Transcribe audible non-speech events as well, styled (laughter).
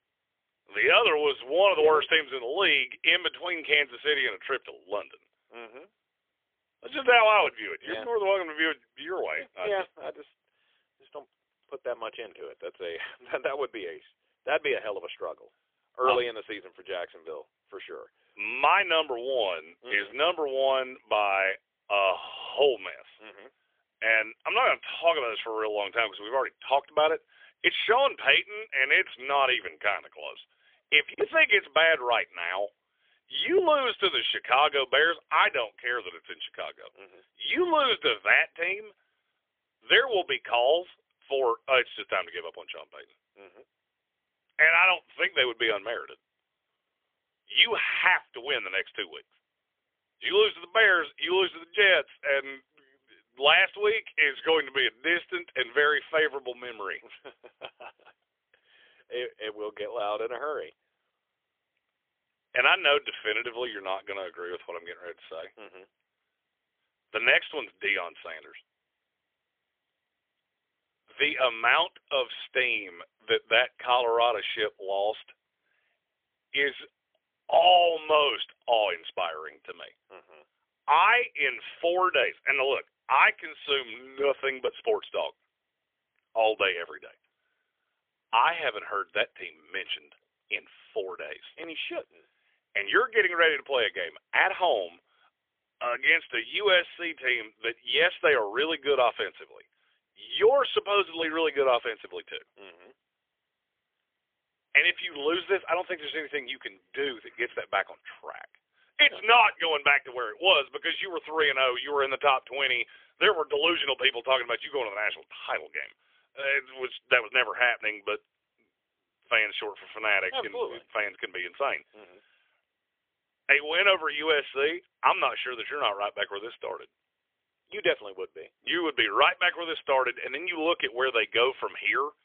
The other was one of the yeah. worst teams in the league in between Kansas City and a trip to London. Mm hmm. That's just how I would view it. You're yeah. more than welcome to view it your way. Yeah. I just, I just just don't put that much into it. That's a that would be a s that'd be a hell of a struggle. Early uh, in the season for Jacksonville, for sure. My number one mm-hmm. is number one by a whole mess. Mm-hmm. And I'm not going to talk about this for a real long time because we've already talked about it. It's Sean Payton, and it's not even kind of close. If you think it's bad right now, you lose to the Chicago Bears. I don't care that it's in Chicago. Mm-hmm. You lose to that team, there will be calls for oh, it's just time to give up on Sean Payton. Mm hmm. And I don't think they would be unmerited. You have to win the next two weeks. You lose to the Bears, you lose to the Jets, and last week is going to be a distant and very favorable memory. (laughs) it, it will get loud in a hurry. And I know definitively you're not going to agree with what I'm getting ready to say. Mm-hmm. The next one's Deion Sanders. The amount of steam that that Colorado ship lost is almost awe inspiring to me. Mm-hmm. I, in four days, and look, I consume nothing but sports dog all day, every day. I haven't heard that team mentioned in four days. And you shouldn't. And you're getting ready to play a game at home against a USC team that, yes, they are really good offensively you're supposedly really good offensively too mm-hmm. and if you lose this I don't think there's anything you can do that gets that back on track It's oh. not going back to where it was because you were three and0 you were in the top 20 there were delusional people talking about you going to the national title game which that was never happening but fans short for fanatic Absolutely. and fans can be insane mm-hmm. a win over USC I'm not sure that you're not right back where this started. You definitely would be. You would be right back where this started, and then you look at where they go from here.